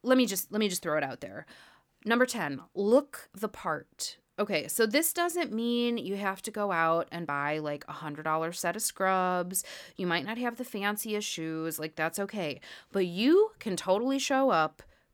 let me just let me just throw it out there number 10 look the part okay so this doesn't mean you have to go out and buy like a hundred dollar set of scrubs you might not have the fanciest shoes like that's okay but you can totally show up